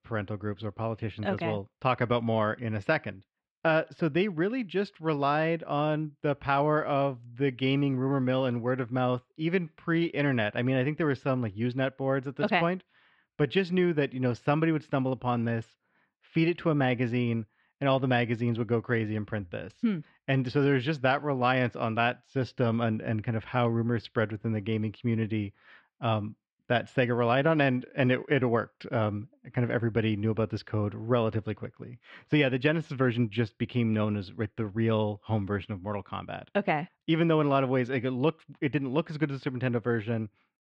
parental groups or politicians, okay. as we'll talk about more in a second. Uh so they really just relied on the power of the gaming rumor mill and word of mouth even pre-internet. I mean, I think there were some like Usenet boards at this okay. point, but just knew that, you know, somebody would stumble upon this, feed it to a magazine, and all the magazines would go crazy and print this. Hmm. And so there's just that reliance on that system and and kind of how rumors spread within the gaming community. Um that Sega relied on, and, and it, it worked. Um, kind of everybody knew about this code relatively quickly. So, yeah, the Genesis version just became known as the real home version of Mortal Kombat. Okay. Even though, in a lot of ways, it looked, it didn't look as good as the Super Nintendo version,